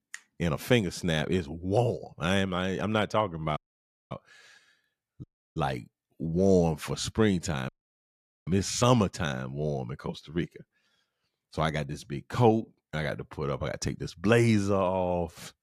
in a finger snap it's warm i am I, i'm not talking about like warm for springtime it's summertime warm in costa rica so I got this big coat. I got to put up. I got to take this blaze off.